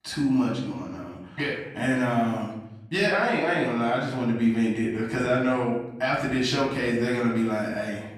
too much going on. Yeah. And um yeah I ain't I ain't gonna lie. I just want to be vindictive because I know after this showcase they're gonna be like, hey,